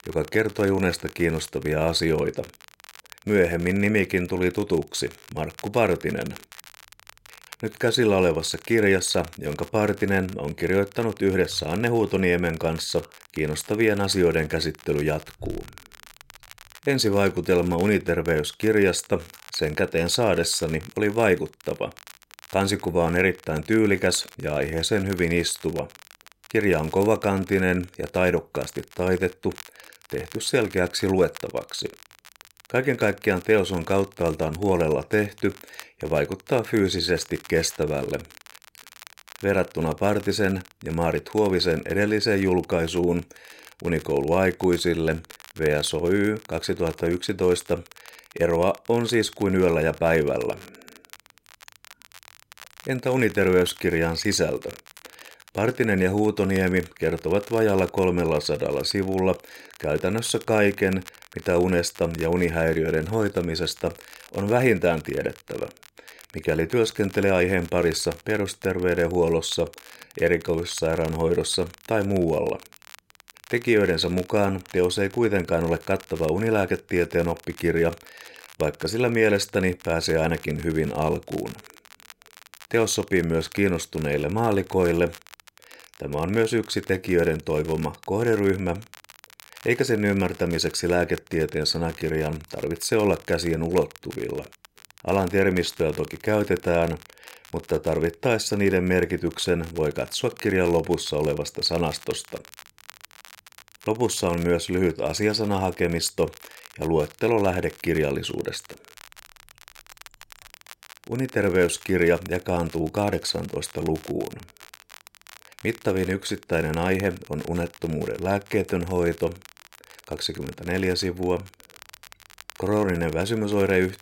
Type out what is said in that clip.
joka kertoi unesta kiinnostavia asioita. Myöhemmin nimikin tuli tutuksi, Markku Partinen. Nyt käsillä olevassa kirjassa, jonka Partinen on kirjoittanut yhdessä Anne Huutoniemen kanssa, kiinnostavien asioiden käsittely jatkuu. Ensi vaikutelma uniterveyskirjasta sen käteen saadessani oli vaikuttava, Kansikuva on erittäin tyylikäs ja aiheeseen hyvin istuva. Kirja on kovakantinen ja taidokkaasti taitettu, tehty selkeäksi luettavaksi. Kaiken kaikkiaan teos on kauttaaltaan huolella tehty ja vaikuttaa fyysisesti kestävälle. Verrattuna Partisen ja Maarit Huovisen edelliseen julkaisuun Unikouluaikuisille VSOY 2011 eroa on siis kuin yöllä ja päivällä. Entä uniterveyskirjan sisältö? Partinen ja Huutoniemi kertovat vajalla 300 sivulla käytännössä kaiken, mitä unesta ja unihäiriöiden hoitamisesta on vähintään tiedettävä. Mikäli työskentelee aiheen parissa perusterveydenhuollossa, erikoissairaanhoidossa tai muualla. Tekijöidensä mukaan teos ei kuitenkaan ole kattava unilääketieteen oppikirja, vaikka sillä mielestäni pääsee ainakin hyvin alkuun. Teos sopii myös kiinnostuneille maalikoille. Tämä on myös yksi tekijöiden toivoma kohderyhmä. Eikä sen ymmärtämiseksi lääketieteen sanakirjan tarvitse olla käsien ulottuvilla. Alan termistöä toki käytetään, mutta tarvittaessa niiden merkityksen voi katsoa kirjan lopussa olevasta sanastosta. Lopussa on myös lyhyt asiasanahakemisto ja luettelo lähdekirjallisuudesta. Uniterveyskirja jakaantuu 18 lukuun. Mittavin yksittäinen aihe on unettomuuden lääkkeetön hoito, 24 sivua. Krooninen